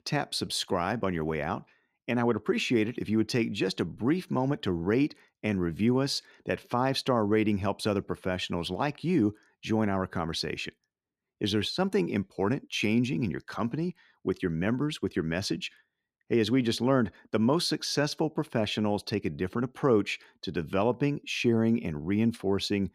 tap subscribe on your way out. And I would appreciate it if you would take just a brief moment to rate and review us. That five star rating helps other professionals like you join our conversation. Is there something important changing in your company with your members, with your message? Hey, as we just learned, the most successful professionals take a different approach to developing, sharing, and reinforcing